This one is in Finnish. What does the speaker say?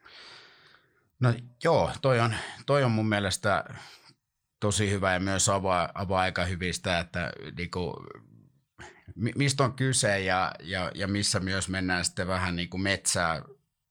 No joo, toi on, toi on, mun mielestä tosi hyvä ja myös avaa, avaa aika hyvin sitä, että niinku, mistä on kyse ja, ja, ja, missä myös mennään sitten vähän niinku metsää